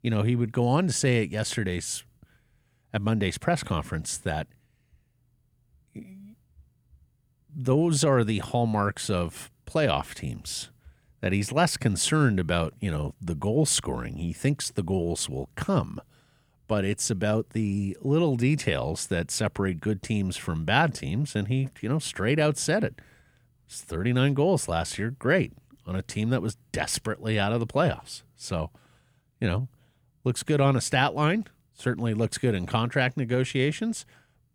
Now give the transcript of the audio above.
you know, he would go on to say at yesterday's, at Monday's press conference that. Those are the hallmarks of playoff teams that he's less concerned about, you know, the goal scoring. He thinks the goals will come, but it's about the little details that separate good teams from bad teams. And he, you know, straight out said it. It's 39 goals last year. Great on a team that was desperately out of the playoffs. So, you know, looks good on a stat line, certainly looks good in contract negotiations.